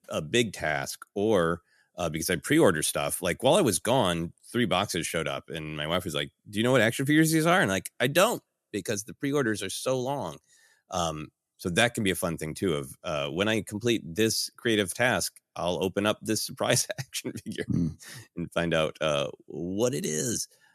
a big task or uh because I pre-order stuff, like while I was gone, three boxes showed up and my wife was like, Do you know what action figures these are? And I'm like, I don't because the pre-orders are so long. Um so that can be a fun thing too of uh when I complete this creative task, I'll open up this surprise action figure mm. and find out uh what it is.